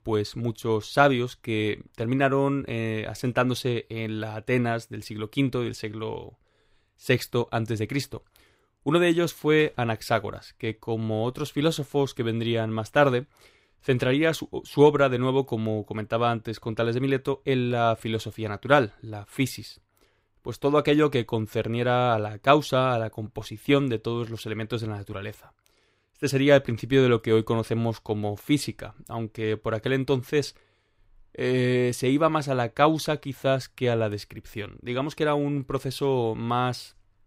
pues muchos sabios que terminaron eh, asentándose en la Atenas del siglo V y del siglo VI antes de Cristo. Uno de ellos fue Anaxágoras, que como otros filósofos que vendrían más tarde, Centraría su, su obra, de nuevo, como comentaba antes con Tales de Mileto, en la filosofía natural, la física. Pues todo aquello que concerniera a la causa, a la composición de todos los elementos de la naturaleza. Este sería el principio de lo que hoy conocemos como física, aunque por aquel entonces eh, se iba más a la causa quizás que a la descripción. Digamos que era un proceso más